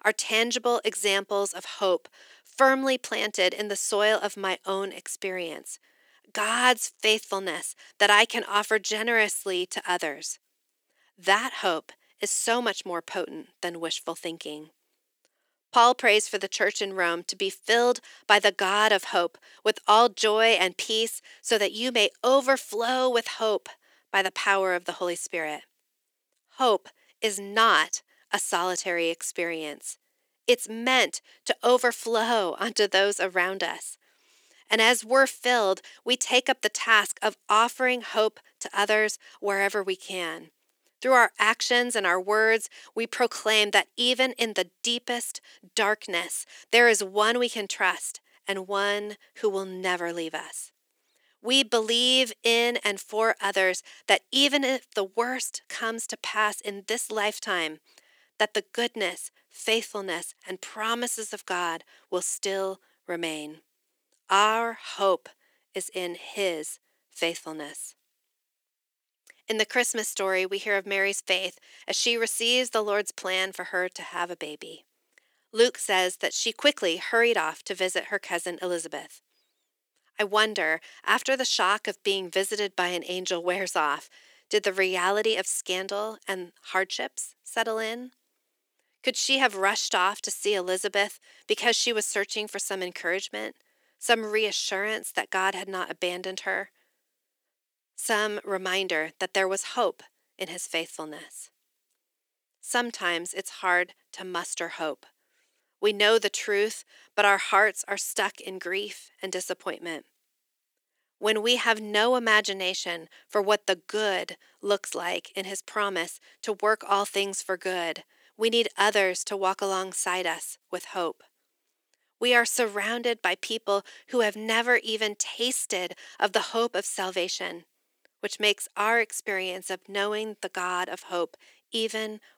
are tangible examples of hope firmly planted in the soil of my own experience, God's faithfulness that I can offer generously to others. That hope is so much more potent than wishful thinking. Paul prays for the church in Rome to be filled by the God of hope with all joy and peace so that you may overflow with hope by the power of the Holy Spirit. Hope is not a solitary experience, it's meant to overflow onto those around us. And as we're filled, we take up the task of offering hope to others wherever we can. Through our actions and our words, we proclaim that even in the deepest darkness, there is one we can trust and one who will never leave us. We believe in and for others that even if the worst comes to pass in this lifetime, that the goodness, faithfulness, and promises of God will still remain. Our hope is in his faithfulness. In the Christmas story, we hear of Mary's faith as she receives the Lord's plan for her to have a baby. Luke says that she quickly hurried off to visit her cousin Elizabeth. I wonder, after the shock of being visited by an angel wears off, did the reality of scandal and hardships settle in? Could she have rushed off to see Elizabeth because she was searching for some encouragement, some reassurance that God had not abandoned her? Some reminder that there was hope in his faithfulness. Sometimes it's hard to muster hope. We know the truth, but our hearts are stuck in grief and disappointment. When we have no imagination for what the good looks like in his promise to work all things for good, we need others to walk alongside us with hope. We are surrounded by people who have never even tasted of the hope of salvation. Which makes our experience of knowing the God of hope even